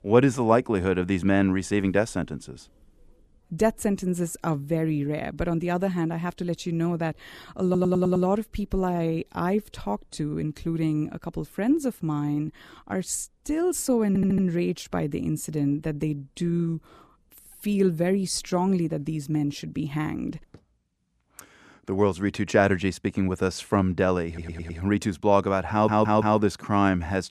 What is the likelihood of these men receiving death sentences? Death sentences are very rare, but on the other hand I have to let you know that a lot of people I I've talked to including a couple of friends of mine are still so enraged by the incident that they do feel very strongly that these men should be hanged. The world's Ritu Chatterjee speaking with us from Delhi. Ritu's blog about how this crime has